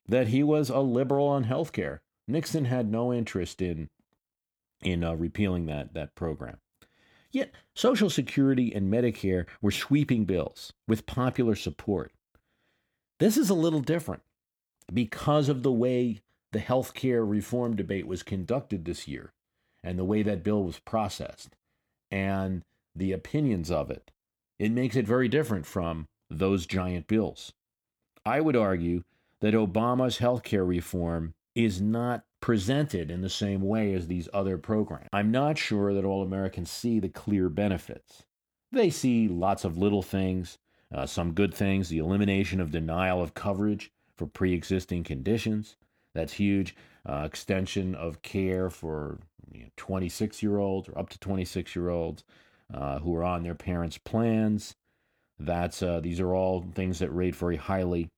that he was a liberal on health care. Nixon had no interest in, in uh, repealing that, that program. Yet Social Security and Medicare were sweeping bills with popular support. This is a little different because of the way the health care reform debate was conducted this year and the way that bill was processed and the opinions of it. It makes it very different from those giant bills. I would argue that Obama's health care reform is not presented in the same way as these other programs. I'm not sure that all Americans see the clear benefits. They see lots of little things, uh, some good things. The elimination of denial of coverage for pre-existing conditions—that's huge. Uh, extension of care for you know, 26-year-olds or up to 26-year-olds uh, who are on their parents' plans. That's. Uh, these are all things that rate very highly.